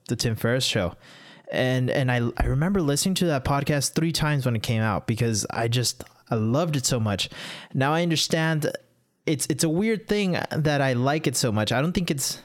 the Tim Ferriss show and and I, I remember listening to that podcast three times when it came out because I just I loved it so much now I understand it's it's a weird thing that I like it so much I don't think it's